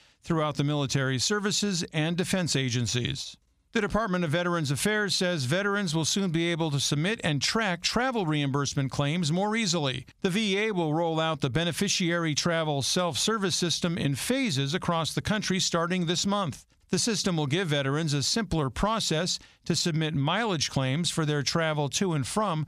throughout the military services and defense agencies. The Department of Veterans Affairs says veterans will soon be able to submit and track travel reimbursement claims more easily. The VA will roll out the beneficiary travel self service system in phases across the country starting this month. The system will give veterans a simpler process to submit mileage claims for their travel to and from